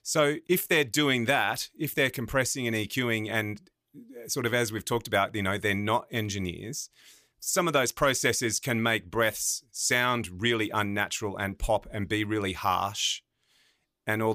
So if they're doing that, if they're compressing and EQing, and sort of as we've talked about, you know, they're not engineers. Some of those processes can make breaths sound really unnatural and pop and be really harsh. And